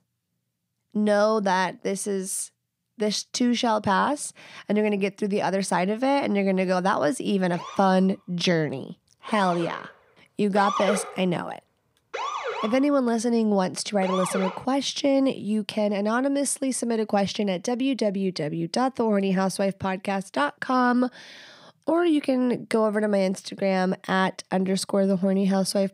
Know that this is this, too, shall pass. And you're going to get through the other side of it. And you're going to go, that was even a fun journey. Hell yeah. You got this. I know it. If anyone listening wants to write a listener question, you can anonymously submit a question at www.thehornyhousewifepodcast.com or you can go over to my Instagram at underscore the horny